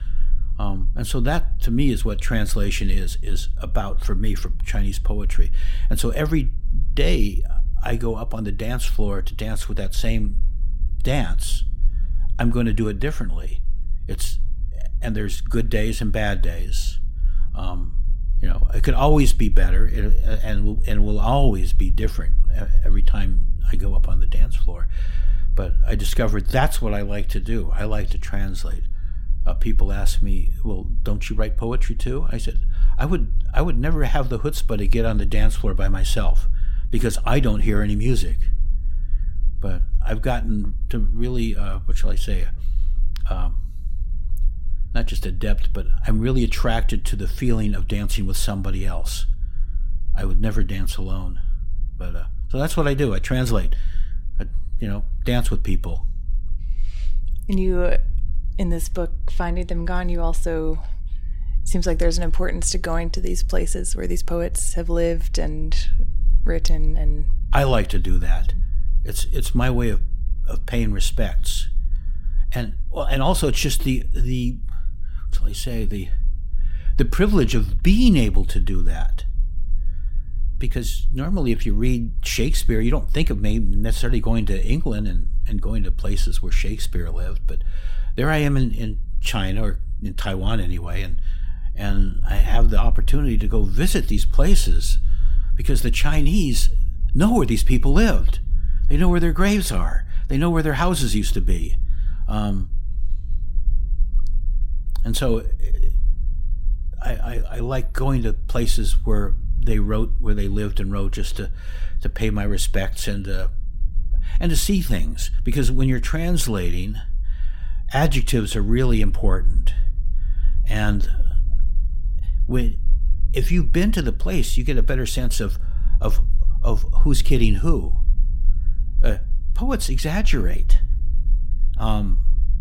Um and so that to me is what translation is is about for me, for Chinese poetry. And so every day I go up on the dance floor to dance with that same dance. I'm going to do it differently. It's and there's good days and bad days. Um, you know, it could always be better, and and will always be different every time I go up on the dance floor. But I discovered that's what I like to do. I like to translate. Uh, people ask me, well, don't you write poetry too? I said, I would. I would never have the hoots, to get on the dance floor by myself. Because I don't hear any music, but I've gotten to really—what uh, shall I say? Um, not just adept, but I'm really attracted to the feeling of dancing with somebody else. I would never dance alone, but uh, so that's what I do. I translate. I, you know, dance with people. And you, in this book, finding them gone. You also it seems like there's an importance to going to these places where these poets have lived and. Written and I like to do that. It's, it's my way of, of paying respects. And well, and also it's just the the shall what I say, the, the privilege of being able to do that. Because normally if you read Shakespeare, you don't think of me necessarily going to England and, and going to places where Shakespeare lived. But there I am in, in China or in Taiwan anyway, and and I have the opportunity to go visit these places because the Chinese know where these people lived. They know where their graves are. They know where their houses used to be. Um, and so I, I, I like going to places where they wrote, where they lived and wrote just to, to pay my respects and to, and to see things. Because when you're translating, adjectives are really important. And when... If you've been to the place, you get a better sense of, of, of who's kidding who. Uh, poets exaggerate. Um,